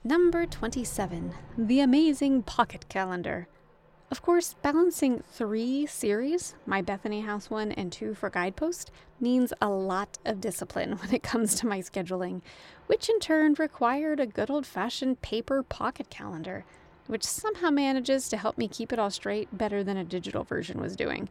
Number 27, The Amazing Pocket Calendar. Of course, balancing three series, my Bethany House one and two for Guidepost, means a lot of discipline when it comes to my scheduling, which in turn required a good old fashioned paper pocket calendar, which somehow manages to help me keep it all straight better than a digital version was doing.